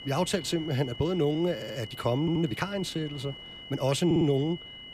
Vi aftalte simpelthen, at både nogle af de kommende vikarindsættelser, men også nogle